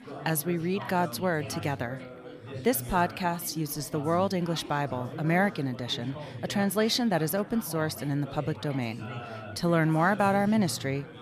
as we read god's word together this podcast uses the world english bible american edition a translation that is open source and in the public domain to learn more about our ministry